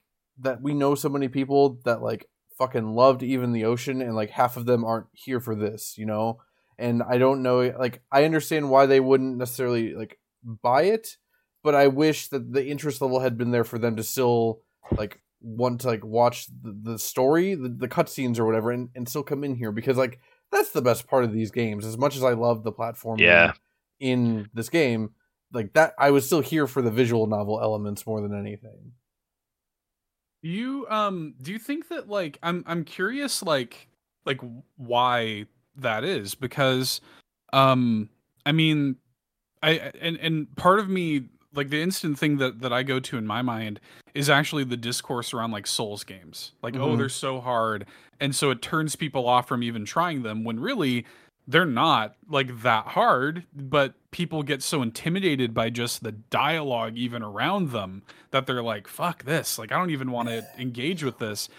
that we know so many people that like fucking loved even the ocean and like half of them aren't here for this you know and i don't know like i understand why they wouldn't necessarily like Buy it, but I wish that the interest level had been there for them to still like want to like watch the, the story, the, the cutscenes or whatever, and, and still come in here because like that's the best part of these games. As much as I love the platform, yeah. in this game, like that, I was still here for the visual novel elements more than anything. You um, do you think that like I'm I'm curious like like why that is because um I mean. I and and part of me, like the instant thing that that I go to in my mind is actually the discourse around like souls games. Like, mm-hmm. oh, they're so hard, and so it turns people off from even trying them when really they're not like that hard. But people get so intimidated by just the dialogue even around them that they're like, fuck this, like, I don't even want to engage with this.